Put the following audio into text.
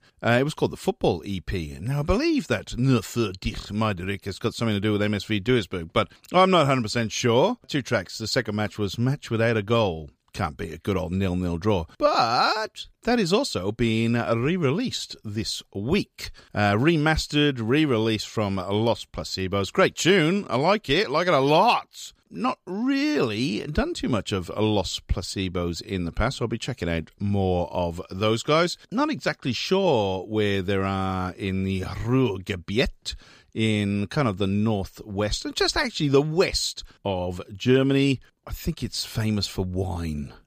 Uh, it was called the Football EP. Now, I believe that Dich, Meiderik has got something to do with MSV Duisburg, but I'm not 100% sure. Two tracks. The second match was Match Without a Goal. Can't be a good old nil nil draw. But that is also being re released this week. Uh, remastered, re released from Lost Placebos. Great tune. I like it. like it a lot. Not really done too much of Lost Placebos in the past. So I'll be checking out more of those guys. Not exactly sure where they are in the Ruhrgebiet in kind of the northwest, just actually the west of Germany. I think it's famous for wine,